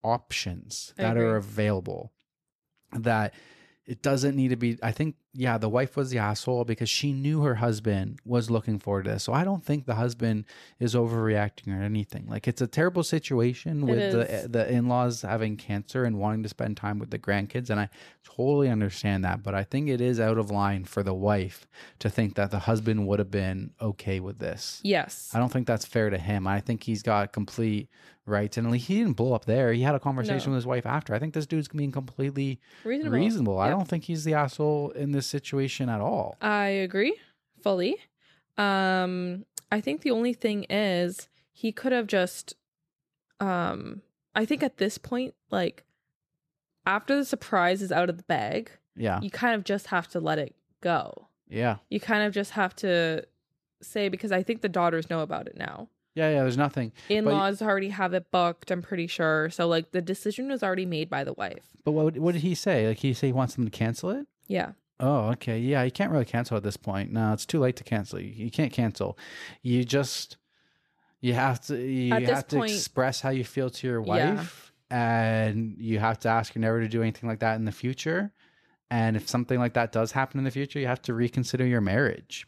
options that are available that it doesn't need to be, I think. Yeah, the wife was the asshole because she knew her husband was looking forward to this. So I don't think the husband is overreacting or anything. Like it's a terrible situation with the, the in laws having cancer and wanting to spend time with the grandkids. And I totally understand that. But I think it is out of line for the wife to think that the husband would have been okay with this. Yes. I don't think that's fair to him. I think he's got complete rights. And like, he didn't blow up there. He had a conversation no. with his wife after. I think this dude's being completely reasonable. reasonable. Yep. I don't think he's the asshole in this. The situation at all. I agree fully. Um I think the only thing is he could have just um I think at this point like after the surprise is out of the bag, yeah. You kind of just have to let it go. Yeah. You kind of just have to say because I think the daughters know about it now. Yeah, yeah. There's nothing. In laws already have it booked, I'm pretty sure. So like the decision was already made by the wife. But what what did he say? Like he say he wants them to cancel it? Yeah. Oh, okay. Yeah, you can't really cancel at this point. No, it's too late to cancel. You can't cancel. You just you have to you at have to point, express how you feel to your wife, yeah. and you have to ask her never to do anything like that in the future. And if something like that does happen in the future, you have to reconsider your marriage.